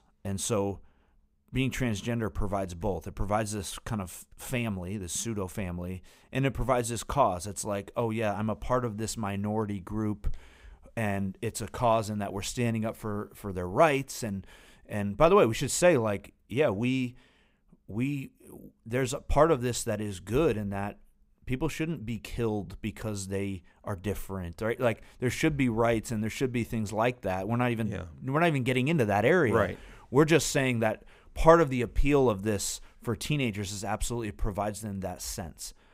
and so being transgender provides both. It provides this kind of family, this pseudo family, and it provides this cause. It's like, oh yeah, I'm a part of this minority group, and it's a cause in that we're standing up for, for their rights. And and by the way, we should say like, yeah, we we there's a part of this that is good in that people shouldn't be killed because they are different right like there should be rights and there should be things like that we're not even yeah. we're not even getting into that area right we're just saying that part of the appeal of this for teenagers is absolutely it provides them that sense